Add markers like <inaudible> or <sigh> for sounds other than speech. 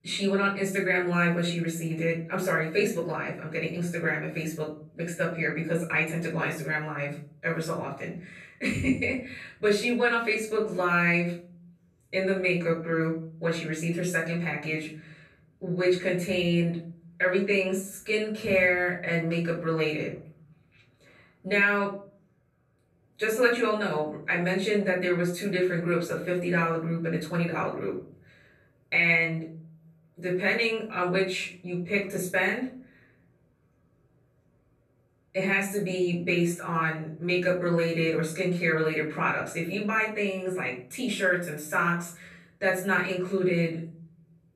she went on Instagram live when she received it. I'm sorry, Facebook live. I'm getting Instagram and Facebook mixed up here because I tend to go on Instagram live ever so often. <laughs> but she went on Facebook live in the makeup group when she received her second package which contained everything skincare and makeup related. Now, just to let you all know, I mentioned that there was two different groups, a $50 group and a $20 group. And Depending on which you pick to spend, it has to be based on makeup related or skincare related products. If you buy things like t shirts and socks, that's not included